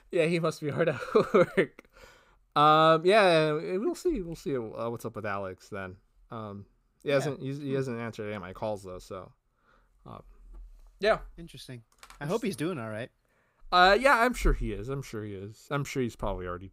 yeah, he must be hard at work. Um, yeah, we'll see. We'll see uh, what's up with Alex then. Um, he hasn't yeah. he's, he hasn't answered any of my calls though, so. Yeah, interesting. I interesting. hope he's doing all right. Uh, yeah, I'm sure he is. I'm sure he is. I'm sure he's probably already